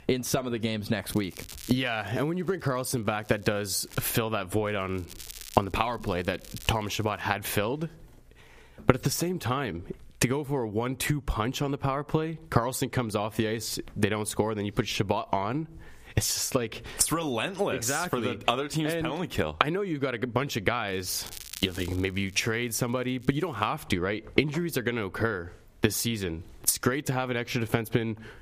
in some of the games next week. Yeah, and when you bring Carlson back, that does fill that void on. On the power play that Thomas Shabbat had filled, but at the same time, to go for a one-two punch on the power play, Carlson comes off the ice, they don't score. And then you put Shabbat on. It's just like it's relentless exactly. for the other team's and penalty kill. I know you've got a bunch of guys. you know, Maybe you trade somebody, but you don't have to, right? Injuries are going to occur this season. It's great to have an extra defenseman,